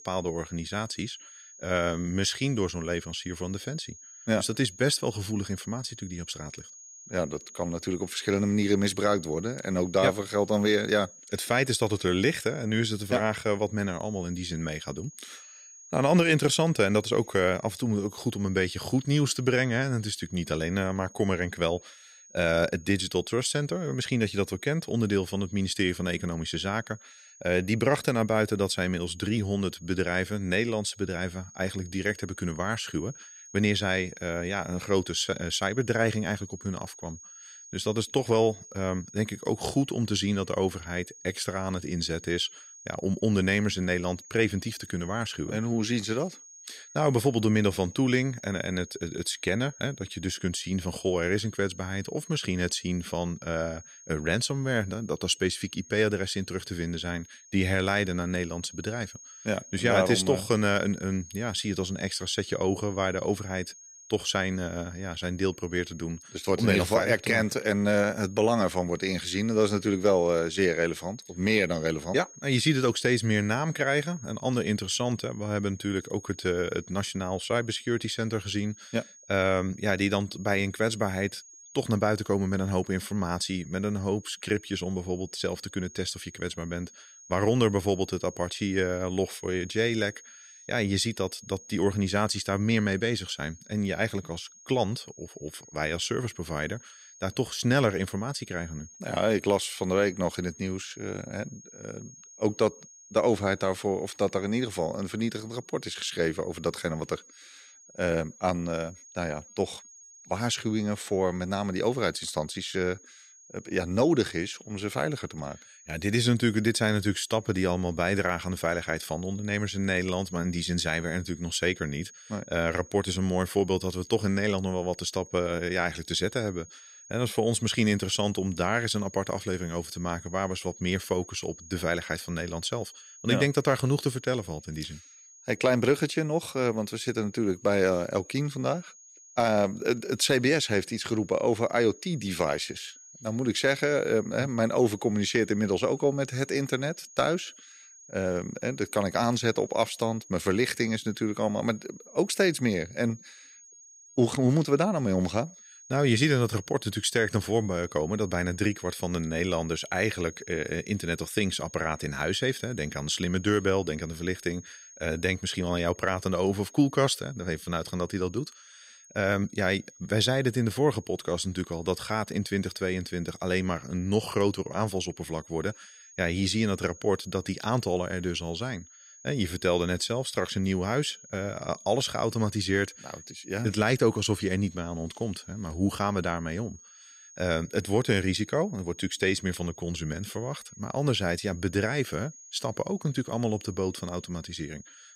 organisaties. Uh, misschien door zo'n leverancier van Defensie. Ja. Dus dat is best wel gevoelige informatie natuurlijk, die op straat ligt. Ja, dat kan natuurlijk op verschillende manieren misbruikt worden. En ook daarvoor ja. geldt dan weer. Ja. Het feit is dat het er ligt. Hè? En nu is het de vraag ja. wat men er allemaal in die zin mee gaat doen. Nou, een andere interessante, en dat is ook uh, af en toe ook goed om een beetje goed nieuws te brengen. Hè? En het is natuurlijk niet alleen uh, maar kommer en kwel. Uh, het Digital Trust Center. Misschien dat je dat wel kent, onderdeel van het ministerie van Economische Zaken. Uh, die brachten naar buiten dat zij inmiddels 300 bedrijven, Nederlandse bedrijven, eigenlijk direct hebben kunnen waarschuwen. Wanneer zij uh, ja, een grote cyberdreiging eigenlijk op hun afkwam. Dus dat is toch wel, um, denk ik, ook goed om te zien dat de overheid extra aan het inzetten is. Ja, om ondernemers in Nederland preventief te kunnen waarschuwen. En hoe zien ze dat? Nou, bijvoorbeeld door middel van tooling en, en het, het, het scannen. Hè, dat je dus kunt zien van: goh, er is een kwetsbaarheid. Of misschien het zien van uh, ransomware. Hè, dat er specifiek IP-adressen in terug te vinden zijn die herleiden naar Nederlandse bedrijven. Ja, dus ja, waarom... het is toch een, een, een, een ja, zie het als een extra setje ogen waar de overheid toch zijn, uh, ja, zijn deel probeert te doen. Dus het wordt in ieder geval erkend maken. en uh, het belang ervan wordt ingezien. En dat is natuurlijk wel uh, zeer relevant, of meer dan relevant. Ja, En je ziet het ook steeds meer naam krijgen. Een ander interessant, we hebben natuurlijk ook het, uh, het Nationaal Cybersecurity Center gezien. Ja. Um, ja die dan t- bij een kwetsbaarheid toch naar buiten komen met een hoop informatie, met een hoop scriptjes om bijvoorbeeld zelf te kunnen testen of je kwetsbaar bent. Waaronder bijvoorbeeld het aparte uh, log voor je J-Lack. Ja, je ziet dat, dat die organisaties daar meer mee bezig zijn, en je eigenlijk als klant of, of wij als service provider daar toch sneller informatie krijgen. Nu nou ja, ik las van de week nog in het nieuws uh, uh, ook dat de overheid daarvoor, of dat er in ieder geval een vernietigend rapport is geschreven over datgene wat er uh, aan, uh, nou ja, toch waarschuwingen voor met name die overheidsinstanties. Uh, ja, nodig is om ze veiliger te maken. Ja, dit, is natuurlijk, dit zijn natuurlijk stappen die allemaal bijdragen... aan de veiligheid van de ondernemers in Nederland. Maar in die zin zijn we er natuurlijk nog zeker niet. Nee. Uh, rapport is een mooi voorbeeld dat we toch in Nederland... nog wel wat de stappen uh, ja, eigenlijk te zetten hebben. En dat is voor ons misschien interessant... om daar eens een aparte aflevering over te maken... waar we eens wat meer focus op de veiligheid van Nederland zelf. Want ja. ik denk dat daar genoeg te vertellen valt in die zin. Hey, klein bruggetje nog, uh, want we zitten natuurlijk bij uh, Elkeen vandaag. Uh, het, het CBS heeft iets geroepen over IoT-devices... Nou, moet ik zeggen, mijn oven communiceert inmiddels ook al met het internet thuis. Dat kan ik aanzetten op afstand. Mijn verlichting is natuurlijk allemaal, maar ook steeds meer. En hoe moeten we daar nou mee omgaan? Nou, je ziet in dat rapport natuurlijk sterk naar voren komen. dat bijna drie kwart van de Nederlanders eigenlijk Internet of Things apparaat in huis heeft. Denk aan een de slimme deurbel, denk aan de verlichting. Denk misschien wel aan jouw pratende oven of koelkast. Dan heeft vanuit gaan dat hij dat doet. Um, ja, wij zeiden het in de vorige podcast natuurlijk al. Dat gaat in 2022 alleen maar een nog groter aanvalsoppervlak worden. Ja, hier zie je in het rapport dat die aantallen er dus al zijn. He, je vertelde net zelf: straks een nieuw huis, uh, alles geautomatiseerd. Nou, het, is, ja. het lijkt ook alsof je er niet meer aan ontkomt. Hè, maar hoe gaan we daarmee om? Uh, het wordt een risico. het wordt natuurlijk steeds meer van de consument verwacht. Maar anderzijds, ja, bedrijven. Stappen ook natuurlijk allemaal op de boot van automatisering.